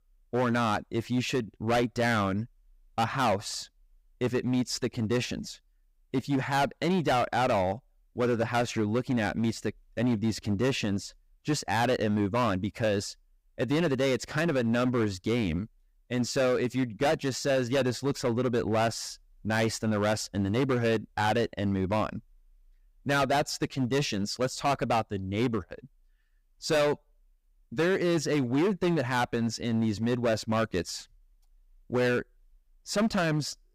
or not if you should write down a house if it meets the conditions. If you have any doubt at all whether the house you're looking at meets the, any of these conditions, just add it and move on because at the end of the day, it's kind of a numbers game. And so, if your gut just says, Yeah, this looks a little bit less nice than the rest in the neighborhood, add it and move on. Now, that's the conditions. Let's talk about the neighborhood. So, there is a weird thing that happens in these Midwest markets where sometimes